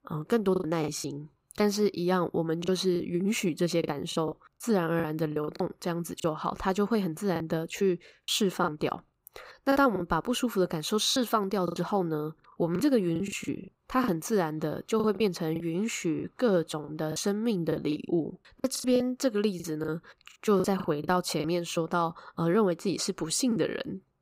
嗯、呃、更多的耐心。但是，一样，我们就是允许这些感受自然而然的流动，这样子就好，它就会很自然的去释放掉。那当我们把不舒服的感受释放掉之后呢，我们这个允许，它很自然的就会变成允许各种的生命的礼物。那这边这个例子呢，就再回到前面说到，呃，认为自己是不幸的人。